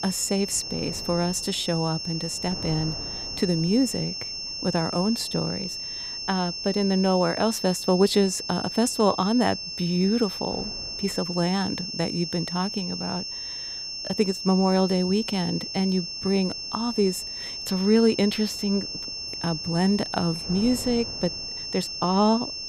a safe space for us to show up and to step in to the music with our own stories uh, but in the nowhere else festival which is a, a festival on that beautiful piece of land that you've been talking about i think it's memorial day weekend and you bring all these it's a really interesting uh, blend of music but there's all